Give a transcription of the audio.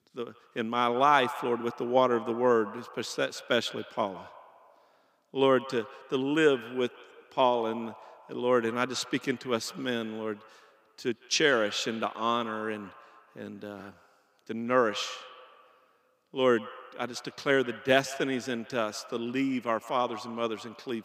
in my life, Lord, with the water of the word. Especially Paula. Lord, to, to live with Paul and the Lord, and I just speak into us men, Lord, to cherish and to honor and and uh, to nourish. Lord, I just declare the destinies into us to leave our fathers and mothers and